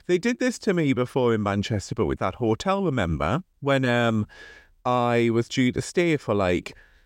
They did this to me before in Manchester, but with that hotel. Remember when um I was due to stay for like